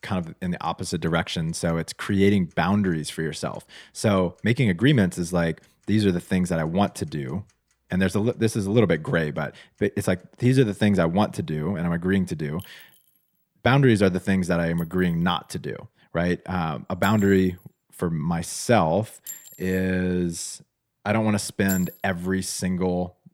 kind of in the opposite direction. So it's creating boundaries for yourself. So making agreements is like these are the things that I want to do, and there's a this is a little bit gray, but but it's like these are the things I want to do, and I'm agreeing to do. Boundaries are the things that I am agreeing not to do. Right? Um, a boundary for myself is. I don't want to spend every single